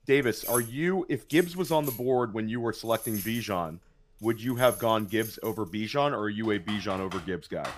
Davis, are you? If Gibbs was on the board when you were selecting Bijon, would you have gone Gibbs over Bijon, or are you a Bijon over Gibbs guy?